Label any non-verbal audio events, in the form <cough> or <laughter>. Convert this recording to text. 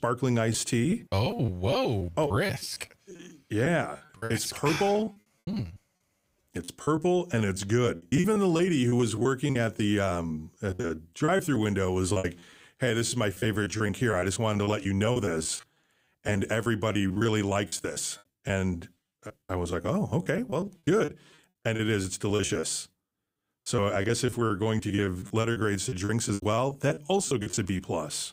iced Tea. Oh whoa! Oh, brisk. Yeah, brisk. it's purple. <sighs> hmm. It's purple and it's good. Even the lady who was working at the um, at the drive through window was like, "Hey, this is my favorite drink here. I just wanted to let you know this." And everybody really likes this. And I was like, "Oh, okay, well, good." And it is; it's delicious. So, I guess if we're going to give letter grades to drinks as well, that also gets a B .plus